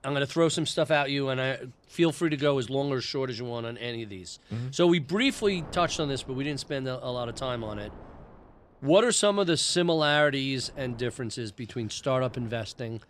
I'm going to throw some stuff at you, and I feel free to go as long or short as you want on any of these. Mm-hmm. So we briefly touched on this, but we didn't spend a lot of time on it. What are some of the similarities and differences between startup investing